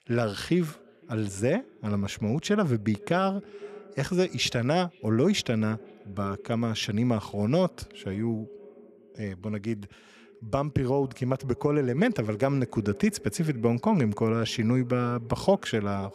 להרחיב. על זה, על המשמעות שלה, ובעיקר, איך זה השתנה או לא השתנה בכמה שנים האחרונות, שהיו, בוא נגיד, bumpy road כמעט בכל אלמנט, אבל גם נקודתית ספציפית בהונג קונג, עם כל השינוי בחוק של